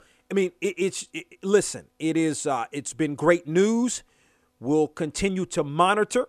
I mean, it, it's, it, listen, it is, uh, it's been great news. We'll continue to monitor,